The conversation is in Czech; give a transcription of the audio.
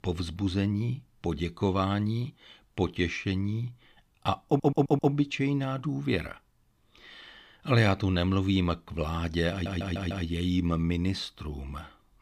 povzbuzení, poděkování, potěšení a obyčejná důvěra. Ale já tu nemluvím k vládě a jejím ministrům.